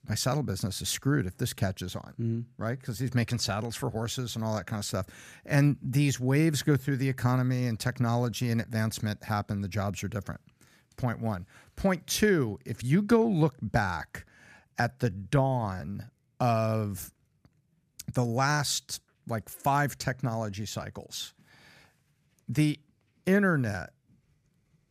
my saddle business is screwed if this catches on, mm-hmm. right? Because he's making saddles for horses and all that kind of stuff. And these waves go through the economy and technology and advancement happen. The jobs are different. Point one. Point two if you go look back at the dawn of the last like five technology cycles, the internet,